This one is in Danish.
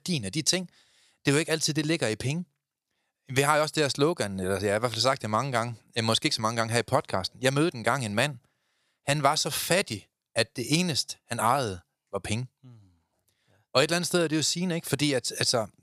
af de ting? Det er jo ikke altid, det ligger i penge. Vi har jo også det her slogan, eller ja, jeg har i hvert fald sagt det mange gange, måske ikke så mange gange her i podcasten. Jeg mødte en gang en mand. Han var så fattig, at det eneste, han ejede, var penge. Mm. Yeah. Og et eller andet sted det er det jo sin ikke? Fordi at, altså,